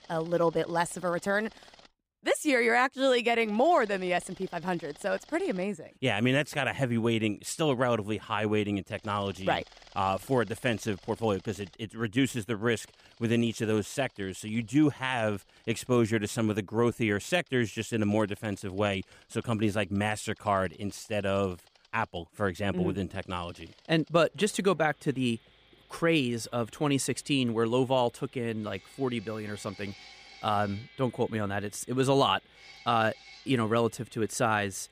a little bit less of a return this year you're actually getting more than the s&p 500 so it's pretty amazing yeah i mean that's got a heavy weighting still a relatively high weighting in technology right. uh, for a defensive portfolio because it, it reduces the risk within each of those sectors so you do have exposure to some of the growthier sectors just in a more defensive way so companies like mastercard instead of apple for example mm-hmm. within technology And but just to go back to the craze of 2016 where loval took in like 40 billion or something um, don't quote me on that. It's, it was a lot, uh, you know, relative to its size.